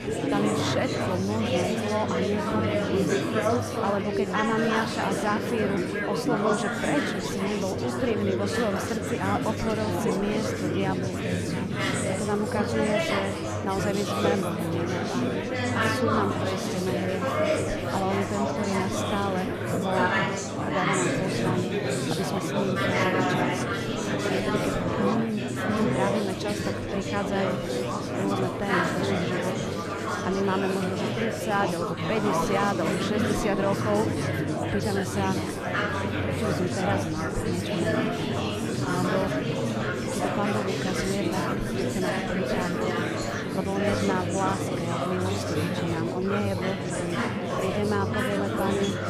Tam je všetko možné, zlo a nepokoj. Alebo keď Ananiáša a Zafíru oslovujú, že prečo si nebol úprimný vo svojom srdci, ale otvoril si miesto diablovi. A to nám ukazuje, že naozaj my sme Bohom milovaní a sú nám očistené hriechy. Ale On je ten, ktorý nás stále volá a dáva nám pozvanie, aby sme s ním trávili čas. Lebo vtedy, keď ním, s ním trávime čas, tak prichádzajú rôzne témy z našich životov a my máme možno, že 30, alebo 50, alebo 60 rokov a pýtame sa, prečo by som teraz mal niečo meniť? No lebo keď ti to Pán boh ukazuje, tak, tak ťa na to pripravil. Lebo On je jedná v láske a v milosti voči nám. On nie je Boh, ktorý prídeme a povieme, Pane,